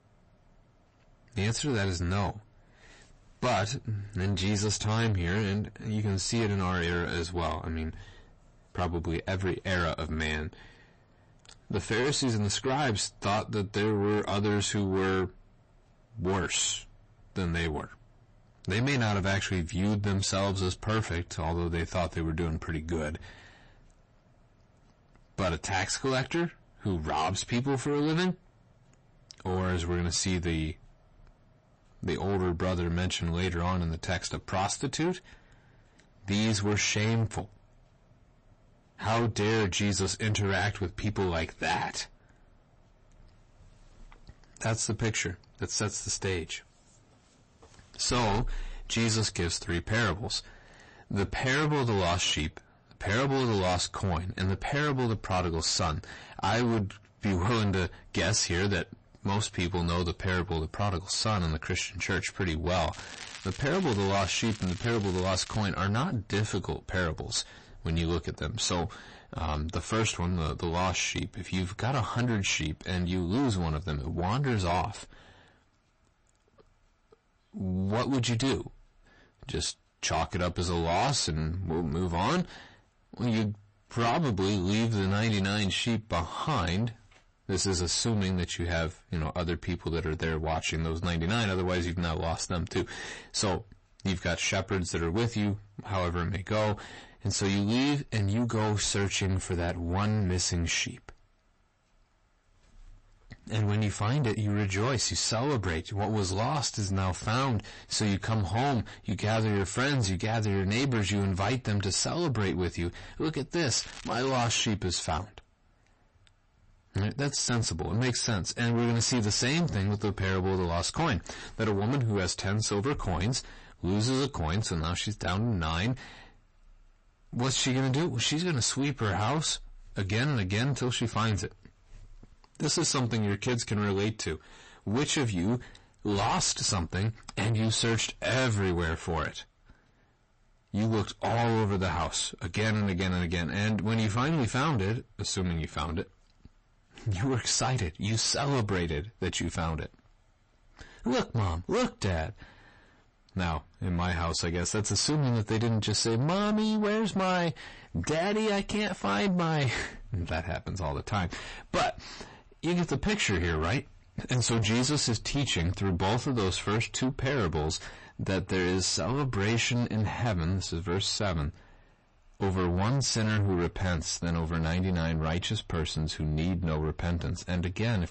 the answer to that is no but in jesus time here and you can see it in our era as well i mean probably every era of man the pharisees and the scribes thought that there were others who were worse than they were they may not have actually viewed themselves as perfect although they thought they were doing pretty good but a tax collector who robs people for a living or as we're going to see the the older brother mentioned later on in the text a prostitute these were shameful how dare jesus interact with people like that that's the picture that sets the stage. So, Jesus gives three parables the parable of the lost sheep, the parable of the lost coin, and the parable of the prodigal son. I would be willing to guess here that most people know the parable of the prodigal son in the Christian church pretty well. The parable of the lost sheep and the parable of the lost coin are not difficult parables when you look at them. So, um, the first one, the, the lost sheep, if you've got a hundred sheep and you lose one of them, it wanders off. What would you do? Just chalk it up as a loss and we'll move on? Well you'd probably leave the ninety-nine sheep behind. This is assuming that you have, you know, other people that are there watching those ninety-nine, otherwise you've now lost them too. So you've got shepherds that are with you, however it may go, and so you leave and you go searching for that one missing sheep and when you find it you rejoice you celebrate what was lost is now found so you come home you gather your friends you gather your neighbors you invite them to celebrate with you look at this my lost sheep is found. All right, that's sensible it makes sense and we're going to see the same thing with the parable of the lost coin that a woman who has ten silver coins loses a coin so now she's down to nine what's she going to do well, she's going to sweep her house again and again until she finds it. This is something your kids can relate to. Which of you lost something and you searched everywhere for it? You looked all over the house again and again and again and when you finally found it, assuming you found it, you were excited. You celebrated that you found it. Look, mom. Look, dad. Now, in my house, I guess. That's assuming that they didn't just say, "Mommy, where's my? Daddy, I can't find my." that happens all the time. But you get the picture here, right? And so Jesus is teaching through both of those first two parables that there is celebration in heaven, this is verse 7, over one sinner who repents than over 99 righteous persons who need no repentance. And again,